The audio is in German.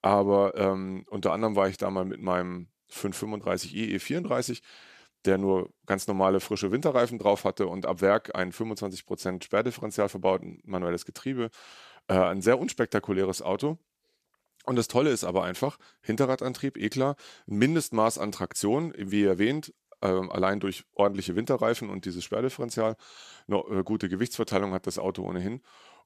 Aber ähm, unter anderem war ich da mal mit meinem 535 e 34 der nur ganz normale, frische Winterreifen drauf hatte und ab Werk ein 25% Sperrdifferenzial verbaut, ein manuelles Getriebe, ein sehr unspektakuläres Auto. Und das Tolle ist aber einfach, Hinterradantrieb, eh klar, Mindestmaß an Traktion, wie erwähnt, allein durch ordentliche Winterreifen und dieses Sperrdifferenzial, eine gute Gewichtsverteilung hat das Auto ohnehin.